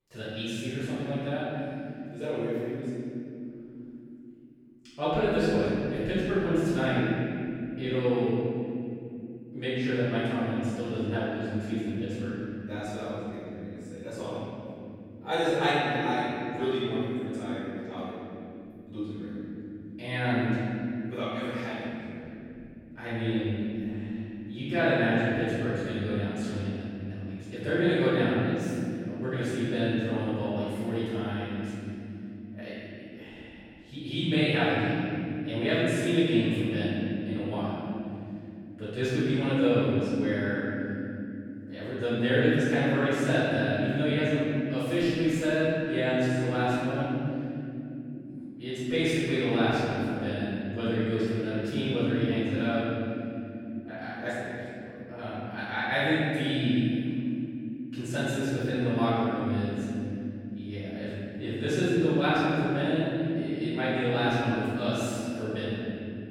to the eighth seed or something like that. Is that a win for you this season? I'll put it this way. If Pittsburgh wins tonight, it'll make sure that Mike Tomlin still doesn't have a losing season in Pittsburgh. That's what I was getting ready to say. That's all I'm rooting for. I just, I, I really want him to retire without a losing record. And without ever having a losing record. I mean,. You got to imagine Pittsburgh's going to go down swinging tonight at least. If they're going to go down, it's we're going to see Ben throwing the ball like 40 times. He he may have a game. And we haven't seen a game from Ben in a while. But this would be one of those where every, the narrative is kind of already set that even though he hasn't officially said, yeah, this is the last one, it's basically the last one for Ben whether he goes to another team, whether he hangs it up. I, That's I, the interesting part. Um, I I think the consensus within the locker room is, yeah, if if this isn't the last one for Ben, it, it might be the last one with us for Ben